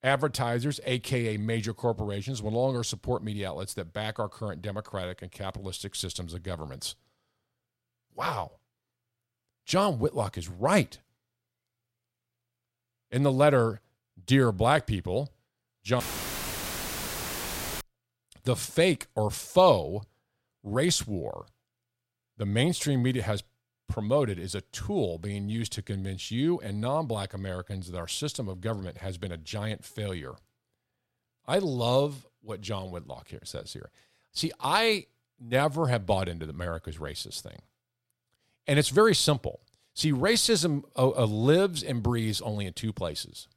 Advertisers, aka major corporations, will no longer support media outlets that back our current democratic and capitalistic systems of governments wow. john whitlock is right in the letter dear black people john the fake or faux race war the mainstream media has promoted is a tool being used to convince you and non-black americans that our system of government has been a giant failure i love what john whitlock here says here see i never have bought into the america's racist thing and it's very simple. See, racism lives and breathes only in two places